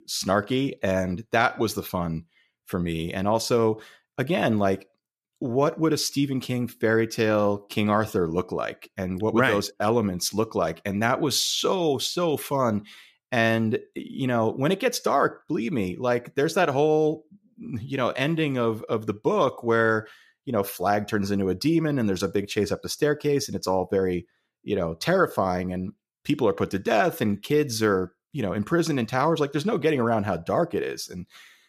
snarky. And that was the fun for me. And also, again, like what would a stephen king fairy tale king arthur look like and what right. would those elements look like and that was so so fun and you know when it gets dark believe me like there's that whole you know ending of of the book where you know flag turns into a demon and there's a big chase up the staircase and it's all very you know terrifying and people are put to death and kids are you know imprisoned in towers like there's no getting around how dark it is and